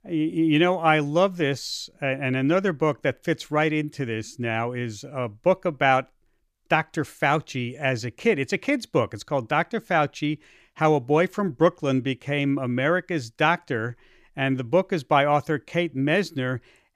You know, I love this. And another book that fits right into this now is a book about Dr. Fauci as a kid. It's a kid's book, it's called Dr. Fauci. How a Boy from Brooklyn Became America's Doctor and the book is by author Kate Mesner